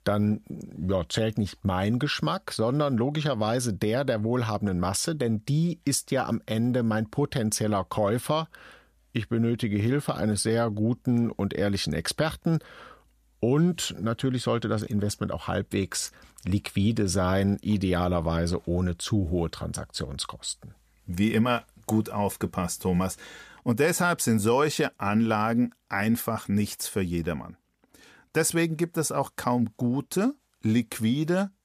dann ja, zählt nicht mein Geschmack, sondern logischerweise der der wohlhabenden Masse, denn die ist ja am Ende mein potenzieller Käufer. Ich benötige Hilfe eines sehr guten und ehrlichen Experten. Und natürlich sollte das Investment auch halbwegs liquide sein, idealerweise ohne zu hohe Transaktionskosten. Wie immer, gut aufgepasst, Thomas. Und deshalb sind solche Anlagen einfach nichts für jedermann. Deswegen gibt es auch kaum gute, liquide